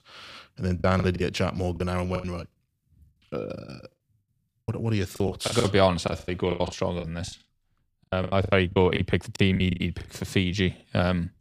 and then Dan Liddy Jack Morgan Aaron Wainwright uh, what What are your thoughts? I've got to be honest I thought he'd go a lot stronger than this um, I thought he'd go he'd pick the team he'd, he'd pick for Fiji um,